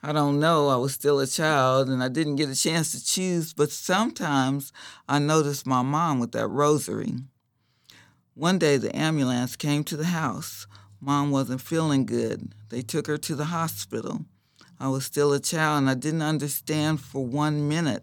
I don't know, I was still a child and I didn't get a chance to choose, but sometimes I noticed my mom with that rosary. One day, the ambulance came to the house. Mom wasn't feeling good. They took her to the hospital. I was still a child, and I didn't understand for one